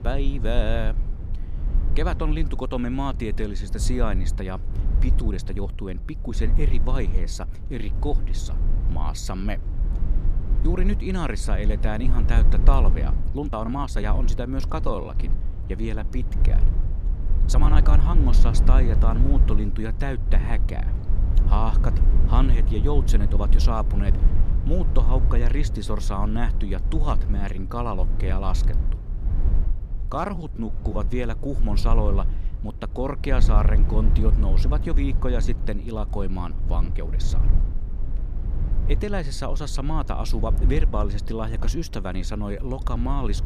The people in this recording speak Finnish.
päivää. Kevät on lintukotomme maatieteellisestä sijainnista ja pituudesta johtuen pikkuisen eri vaiheessa eri kohdissa maassamme. Juuri nyt Inarissa eletään ihan täyttä talvea. Lunta on maassa ja on sitä myös katollakin ja vielä pitkään. Samaan aikaan hangossa staijataan muuttolintuja täyttä häkää. Haahkat, hanhet ja joutsenet ovat jo saapuneet. Muuttohaukka ja ristisorsa on nähty ja tuhat määrin kalalokkeja laskettu. Karhut nukkuvat vielä kuhmon saloilla, mutta korkeasaaren kontiot nousivat jo viikkoja sitten ilakoimaan vankeudessaan. Eteläisessä osassa maata asuva verbaalisesti lahjakas ystäväni sanoi loka